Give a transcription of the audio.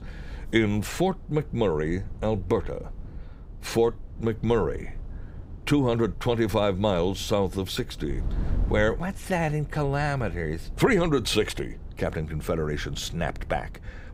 in Fort McMurray, Alberta. Fort McMurray, two hundred twenty five miles south of Sixty. Where, what's that in kilometers? 360, Captain Confederation snapped back.